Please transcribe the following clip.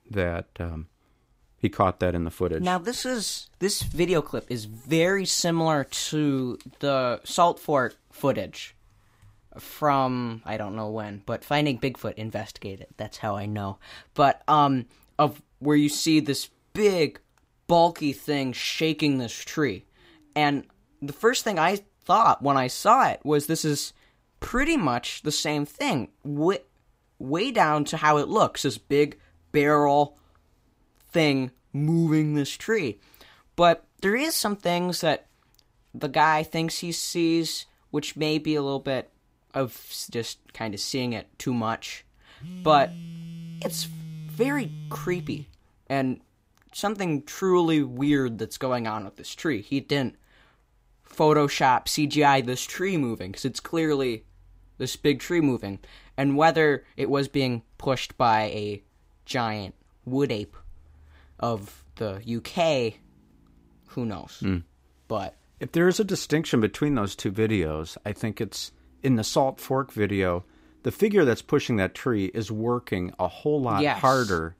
that um, he caught that in the footage. Now, this, is, this video clip is very similar to the Salt Fort footage from i don't know when but finding bigfoot investigated that's how i know but um of where you see this big bulky thing shaking this tree and the first thing i thought when i saw it was this is pretty much the same thing wh- way down to how it looks this big barrel thing moving this tree but there is some things that the guy thinks he sees which may be a little bit of just kind of seeing it too much. But it's very creepy and something truly weird that's going on with this tree. He didn't Photoshop CGI this tree moving because it's clearly this big tree moving. And whether it was being pushed by a giant wood ape of the UK, who knows? Mm. But. If there is a distinction between those two videos, I think it's. In the salt fork video, the figure that's pushing that tree is working a whole lot yes. harder